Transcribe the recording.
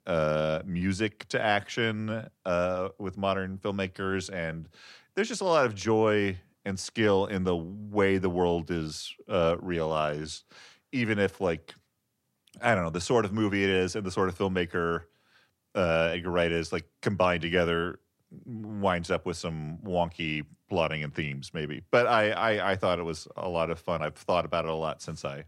music to action uh with modern filmmakers and there's just a lot of joy and skill in the way the world is uh realized even if like i don't know the sort of movie it is and the sort of filmmaker uh edgar wright is like combined together winds up with some wonky Plotting and themes, maybe, but I, I I thought it was a lot of fun. I've thought about it a lot since I